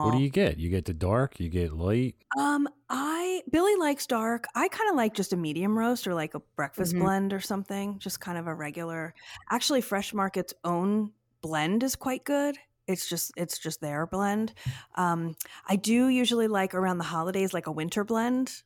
What do you get? You get the dark. You get light. Um, I Billy likes dark. I kind of like just a medium roast or like a breakfast mm-hmm. blend or something. Just kind of a regular. Actually, Fresh Market's own blend is quite good it's just it's just their blend um, i do usually like around the holidays like a winter blend